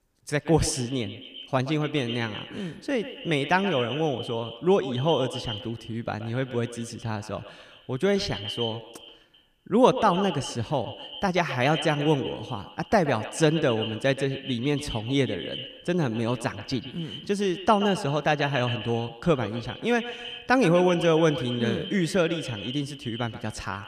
再过十年，环境会变成那样啊、嗯。所以每当有人问我说，如果以后儿子想读体育班，你会不会支持他的时候，我就会想说。如果到那个时候，大家还要这样问我的话，那、啊、代表真的我们在这里面从业的人真的很没有长进。嗯，就是到那时候，大家还有很多刻板印象。因为当你会问这个问题，你的预设立场一定是体育班比较差